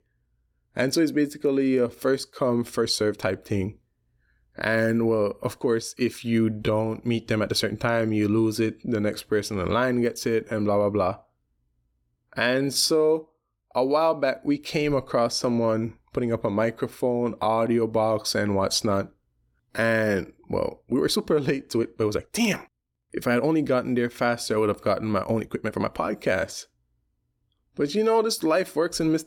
And so it's basically a first come first serve type thing. And well, of course, if you don't meet them at a certain time, you lose it. The next person in line gets it and blah, blah, blah. And so a while back, we came across someone putting up a microphone, audio box and what's not. And well, we were super late to it, but it was like, damn, if I had only gotten there faster, I would have gotten my own equipment for my podcast. But you know, this life works in